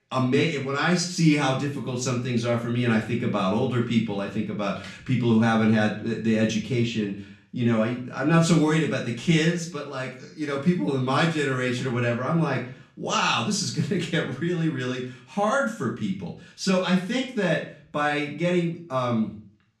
ama- when I see how difficult some things are for me. And I think about older people, I think about people who haven't had the education. You know, I, I'm not so worried about the kids, but like you know, people in my generation or whatever, I'm like, wow, this is going to get really, really hard for people. So I think that by getting um,